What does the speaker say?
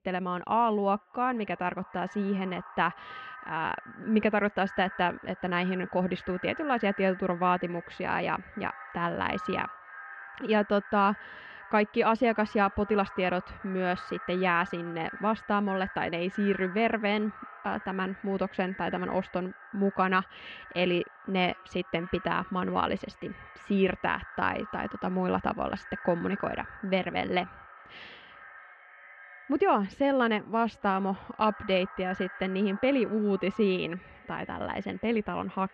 A-luokkaan, mikä tarkoittaa, siihen, että, mikä tarkoittaa sitä, että, että näihin kohdistuu tietynlaisia tietoturvaatimuksia ja, ja tällaisia. Ja tota, kaikki asiakas- ja potilastiedot myös sitten jää sinne vastaamolle tai ne ei siirry verveen tämän muutoksen tai tämän oston mukana, eli ne sitten pitää manuaalisesti siirtää tai, tai tota, muilla tavoilla sitten kommunikoida vervelle. Mutta joo, sellainen vastaamo-update ja sitten niihin peliuutisiin tai tällaisen pelitalon